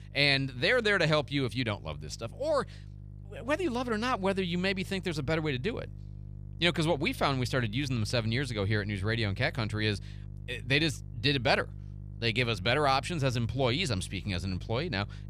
And they're there to help you if you don't love this stuff, or whether you love it or not, whether you maybe think there's a better way to do it. You know, because what we found, we started using them seven years ago here at News Radio and Cat Country, is they just did it better. They give us better options as employees. I'm speaking as an employee now.